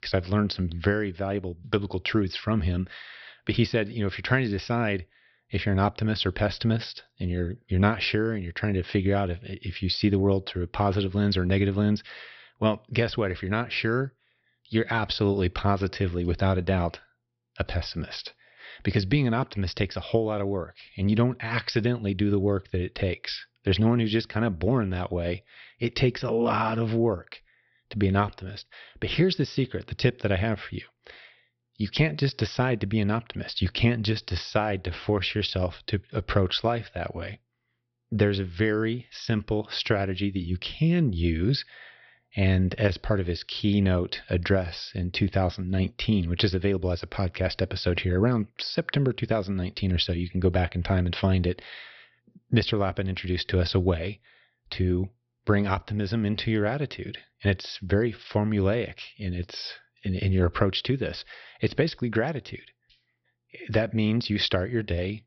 I've learned some very valuable biblical truths from him. But he said, you know, if you're trying to decide if you're an optimist or pessimist and you're you're not sure, and you're trying to figure out if, if you see the world through a positive lens or a negative lens, well, guess what? If you're not sure, you're absolutely positively, without a doubt, a pessimist. Because being an optimist takes a whole lot of work, and you don't accidentally do the work that it takes. There's no one who's just kind of born that way. It takes a lot of work to be an optimist. But here's the secret: the tip that I have for you. You can't just decide to be an optimist. You can't just decide to force yourself to approach life that way. There's a very simple strategy that you can use and as part of his keynote address in 2019, which is available as a podcast episode here around September 2019 or so, you can go back in time and find it Mr. Lappin introduced to us a way to bring optimism into your attitude. And it's very formulaic in its in, in your approach to this, it's basically gratitude. That means you start your day